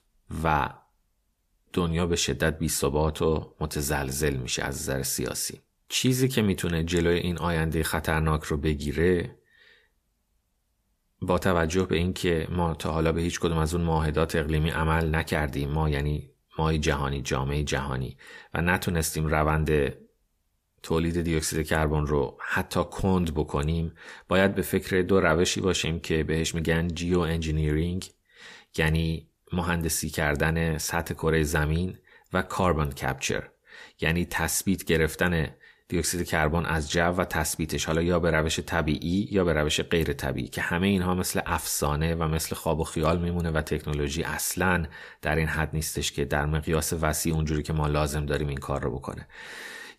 و دنیا به شدت بی و متزلزل میشه از نظر سیاسی چیزی که میتونه جلوی این آینده خطرناک رو بگیره با توجه به اینکه ما تا حالا به هیچ کدوم از اون معاهدات اقلیمی عمل نکردیم ما یعنی مای جهانی جامعه جهانی و نتونستیم روند تولید دیوکسید کربن رو حتی کند بکنیم باید به فکر دو روشی باشیم که بهش میگن جیو انجینیرینگ یعنی مهندسی کردن سطح کره زمین و کاربن کپچر یعنی تثبیت گرفتن دیوکسید کربن از جو و تثبیتش حالا یا به روش طبیعی یا به روش غیر طبیعی که همه اینها مثل افسانه و مثل خواب و خیال میمونه و تکنولوژی اصلا در این حد نیستش که در مقیاس وسیع اونجوری که ما لازم داریم این کار رو بکنه